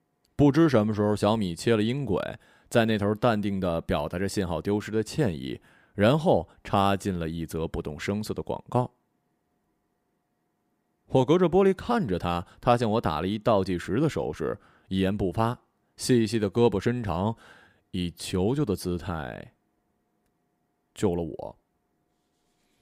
不知什么时候，小米切了音轨，在那头淡定的表达着信号丢失的歉意，然后插进了一则不动声色的广告。我隔着玻璃看着他，他向我打了一倒计时的手势，一言不发，细细的胳膊伸长，以求救的姿态救了我